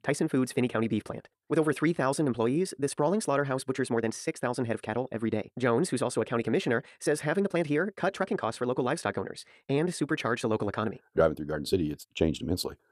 Tyson Foods' Finney County Beef Plant. With over 3,000 employees, the sprawling slaughterhouse butchers more than 6,000 head of cattle every day. Jones, who's also a county commissioner, says having the plant here cut trucking costs for local livestock owners and supercharge the local economy. Driving through Garden City, it's changed immensely.